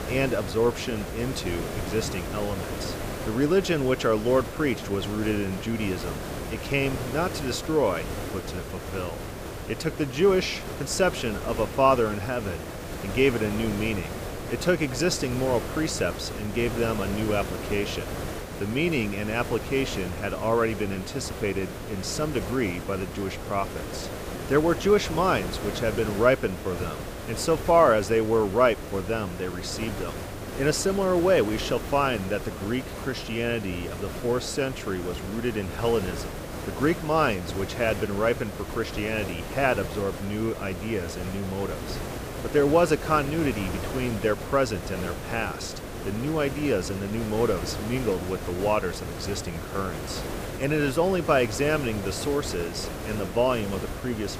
and absorption into existing elements. The religion which our Lord preached was rooted in Judaism, it came not to destroy but to fulfill. It took the Jewish conception of a Father in heaven. And gave it a new meaning. It took existing moral precepts and gave them a new application. The meaning and application had already been anticipated in some degree by the Jewish prophets. There were Jewish minds which had been ripened for them, and so far as they were ripe for them, they received them. In a similar way, we shall find that the Greek Christianity of the fourth century was rooted in Hellenism. The Greek minds which had been ripened for Christianity had absorbed new ideas and new motives. But there was a continuity between their present and their past. The new ideas and the new motives mingled with the waters of existing currents. And it is only by examining the sources and the volume of the previous